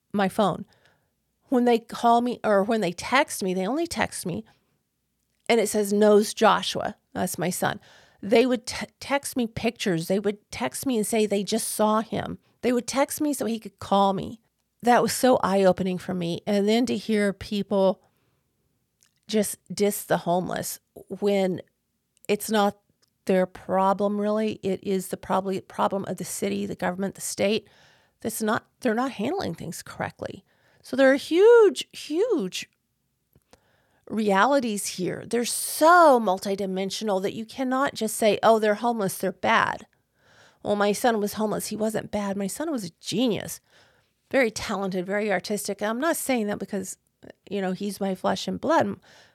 my phone when they call me or when they text me, they only text me and it says, knows Joshua. That's my son. They would te- text me pictures. They would text me and say, They just saw him. They would text me so he could call me. That was so eye opening for me. And then to hear people just diss the homeless when it's not their problem, really. It is the probably problem of the city, the government, the state. Not, they're not handling things correctly so there are huge huge realities here they're so multidimensional that you cannot just say oh they're homeless they're bad well my son was homeless he wasn't bad my son was a genius very talented very artistic and i'm not saying that because you know he's my flesh and blood